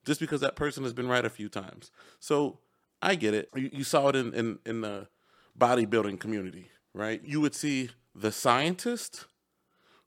just because that person has been right a few times. So I get it. You saw it in, in, in the bodybuilding community, right? You would see the scientist,